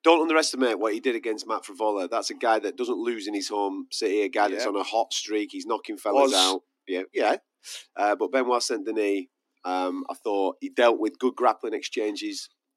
Don't underestimate what he did against Matt Fravola. That's a guy that doesn't lose in his home city. A guy yeah. that's on a hot streak. He's knocking fellas Was. out. Yeah, yeah. Uh, but Benoit Saint Denis, um, I thought he dealt with good grappling exchanges